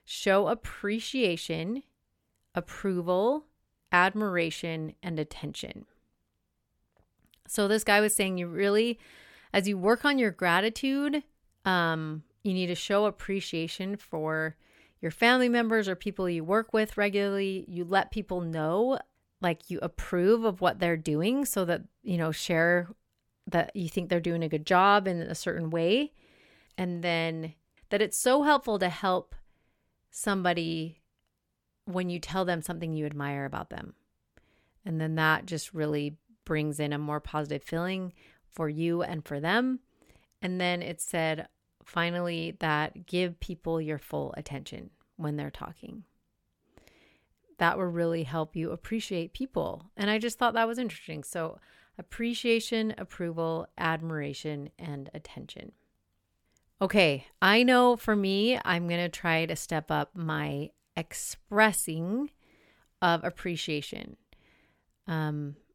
show appreciation, approval, admiration, and attention. So, this guy was saying, you really, as you work on your gratitude, um, you need to show appreciation for. Your family members or people you work with regularly, you let people know, like you approve of what they're doing, so that you know, share that you think they're doing a good job in a certain way. And then that it's so helpful to help somebody when you tell them something you admire about them. And then that just really brings in a more positive feeling for you and for them. And then it said, Finally, that give people your full attention when they're talking. That will really help you appreciate people. And I just thought that was interesting. So appreciation, approval, admiration, and attention. Okay, I know for me, I'm gonna try to step up my expressing of appreciation. Um,